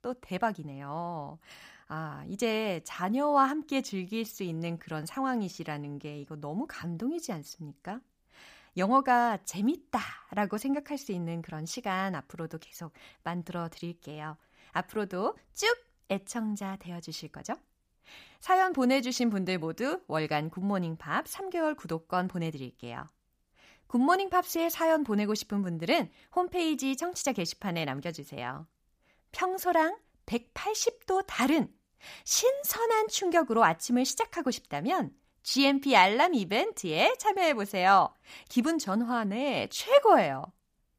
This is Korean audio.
대박이네요. 아, 이제 자녀와 함께 즐길 수 있는 그런 상황이시라는 게 이거 너무 감동이지 않습니까? 영어가 재밌다라고 생각할 수 있는 그런 시간 앞으로도 계속 만들어 드릴게요. 앞으로도 쭉 애청자 되어 주실 거죠? 사연 보내주신 분들 모두 월간 굿모닝 팝 3개월 구독권 보내드릴게요. 굿모닝 팝스의 사연 보내고 싶은 분들은 홈페이지 청취자 게시판에 남겨 주세요. 평소랑 180도 다른 신선한 충격으로 아침을 시작하고 싶다면 GMP 알람 이벤트에 참여해 보세요. 기분 전환에 최고예요.